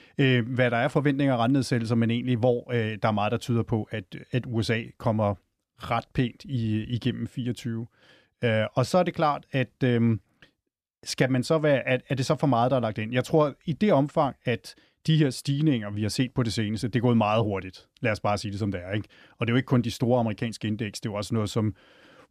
hvad der er forventninger og rentenedsættelser, men egentlig, hvor der er meget, der tyder på, at USA kommer ret pænt igennem 2024. Og så er det klart, at skal man så være, er det så for meget, der er lagt ind? Jeg tror at i det omfang, at de her stigninger, vi har set på det seneste, det er gået meget hurtigt. Lad os bare sige det, som det er. ikke? Og det er jo ikke kun de store amerikanske indeks, det er jo også noget som